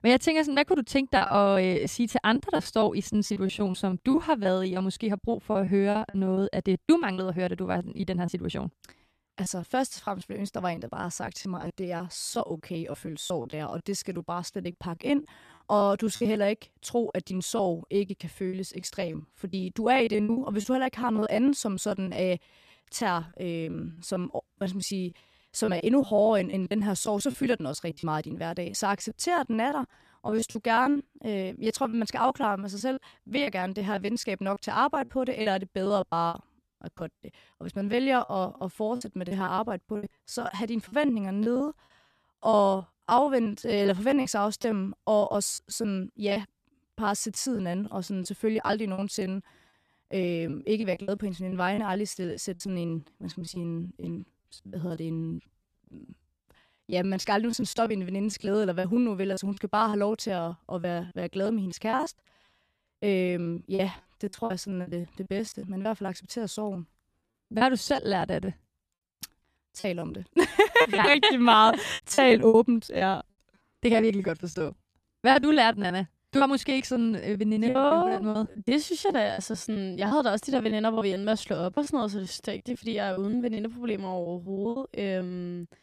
Men jeg tænker sådan, hvad kunne du tænke dig at øh, sige til andre, der står i sådan en situation, som du har været i, og måske har brug for at høre noget af det, du manglede at høre, da du var i den her situation? Altså, først og fremmest blev der var en, der bare har sagt til mig, at det er så okay at føle sorg der, og det skal du bare slet ikke pakke ind. Og du skal heller ikke tro, at din sorg ikke kan føles ekstrem. Fordi du er i det nu, og hvis du heller ikke har noget andet, som sådan er uh, uh, som, skal man sige, som er endnu hårdere end, end, den her sorg, så fylder den også rigtig meget i din hverdag. Så accepter den af dig, og hvis du gerne, uh, jeg tror, man skal afklare det med sig selv, vil jeg gerne det her venskab nok til at arbejde på det, eller er det bedre bare at kotte det. Og hvis man vælger at, at fortsætte med det her arbejde på det, så have dine forventninger nede og afvendt, eller forventningsafstemme og også sådan, ja, bare se tiden an og sådan selvfølgelig aldrig nogensinde øh, ikke være glad på hende, en vegne, aldrig sætte sådan en, hvad skal man sige, en, en, hvad hedder det, en... Ja, man skal aldrig nu sådan stoppe i en venindes glæde, eller hvad hun nu vil. Altså, hun skal bare have lov til at, at være, være, glad med hendes kæreste. Øh, ja, det tror jeg sådan er det, det bedste. Men i hvert fald acceptere sorgen. Hvad har du selv lært af det? Tal om det. Ja. Rigtig meget. Tal åbent. Ja. Det kan jeg virkelig godt forstå. Hvad har du lært, Nana? Du har måske ikke sådan veninde på den måde? det synes jeg da. Altså sådan, jeg havde da også de der veninder, hvor vi endte med at slå op og sådan noget. Så det synes jeg ikke, det er fordi, jeg er uden venindeproblemer problemer overhovedet. Øhm,